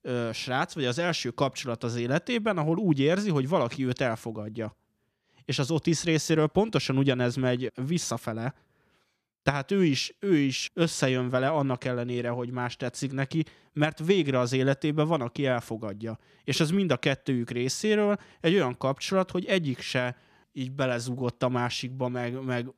ö, srác, vagy az első kapcsolat az életében, ahol úgy érzi, hogy valaki őt elfogadja. És az Otis részéről pontosan ugyanez megy visszafele. Tehát ő is, ő is összejön vele, annak ellenére, hogy más tetszik neki, mert végre az életében van, aki elfogadja. És ez mind a kettőjük részéről egy olyan kapcsolat, hogy egyik se így belezugott a másikba, meg, meg,